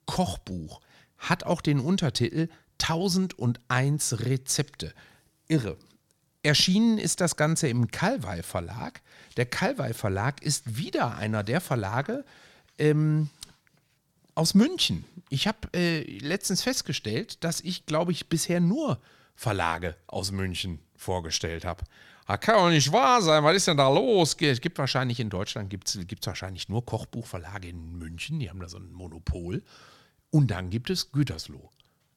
Kochbuch. Hat auch den Untertitel 1001 Rezepte. Irre. Erschienen ist das Ganze im Kallweil Verlag. Der Kallweil Verlag ist wieder einer der Verlage ähm, aus München. Ich habe äh, letztens festgestellt, dass ich, glaube ich, bisher nur Verlage aus München vorgestellt habe. Ja, kann doch nicht wahr sein, was ist denn da los? Es gibt wahrscheinlich in Deutschland gibt's, gibt's wahrscheinlich nur Kochbuchverlage in München, die haben da so ein Monopol. Und dann gibt es Gütersloh